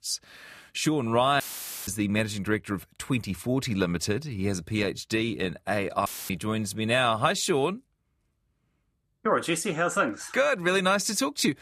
Sean Ryan is the managing director of 2040 Limited. He has a PhD in AI and he joins me now. Hi Sean. All right, Jesse. How's things? Good. Really nice to talk to you.